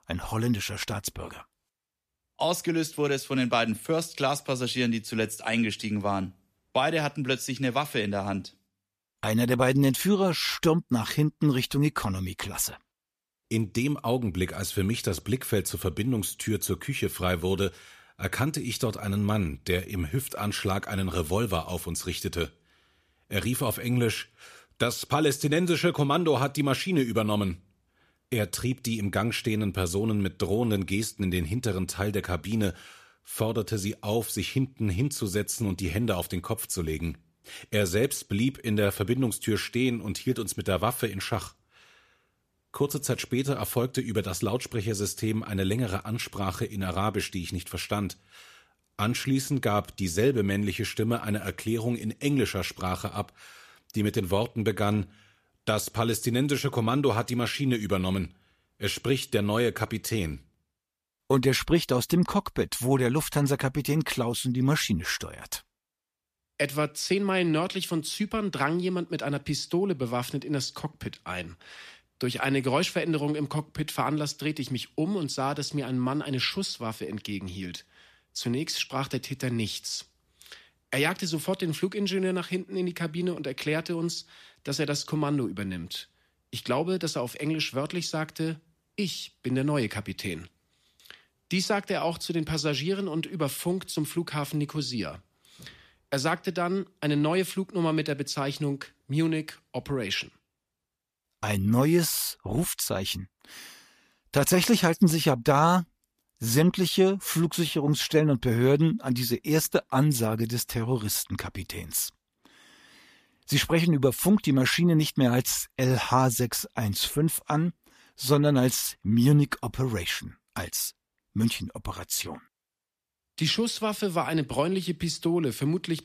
ein holländischer Staatsbürger. Ausgelöst wurde es von den beiden First Class Passagieren, die zuletzt eingestiegen waren. Beide hatten plötzlich eine Waffe in der Hand. Einer der beiden Entführer stürmt nach hinten Richtung Economy Klasse. In dem Augenblick, als für mich das Blickfeld zur Verbindungstür zur Küche frei wurde, erkannte ich dort einen Mann, der im Hüftanschlag einen Revolver auf uns richtete. Er rief auf Englisch Das palästinensische Kommando hat die Maschine übernommen. Er trieb die im Gang stehenden Personen mit drohenden Gesten in den hinteren Teil der Kabine, forderte sie auf, sich hinten hinzusetzen und die Hände auf den Kopf zu legen. Er selbst blieb in der Verbindungstür stehen und hielt uns mit der Waffe in Schach. Kurze Zeit später erfolgte über das Lautsprechersystem eine längere Ansprache in Arabisch, die ich nicht verstand. Anschließend gab dieselbe männliche Stimme eine Erklärung in englischer Sprache ab, die mit den Worten begann Das palästinensische Kommando hat die Maschine übernommen. Es spricht der neue Kapitän. Und er spricht aus dem Cockpit, wo der Lufthansa Kapitän Clausen die Maschine steuert. Etwa zehn Meilen nördlich von Zypern drang jemand mit einer Pistole bewaffnet in das Cockpit ein. Durch eine Geräuschveränderung im Cockpit veranlasst drehte ich mich um und sah, dass mir ein Mann eine Schusswaffe entgegenhielt. Zunächst sprach der Täter nichts. Er jagte sofort den Flugingenieur nach hinten in die Kabine und erklärte uns, dass er das Kommando übernimmt. Ich glaube, dass er auf Englisch wörtlich sagte Ich bin der neue Kapitän. Dies sagte er auch zu den Passagieren und über Funk zum Flughafen Nicosia. Er sagte dann eine neue Flugnummer mit der Bezeichnung Munich Operation. Ein neues Rufzeichen. Tatsächlich halten sich ab da sämtliche Flugsicherungsstellen und Behörden an diese erste Ansage des Terroristenkapitäns. Sie sprechen über Funk die Maschine nicht mehr als LH615 an, sondern als Munich Operation, als München Operation. Die Schusswaffe war eine bräunliche Pistole, vermutlich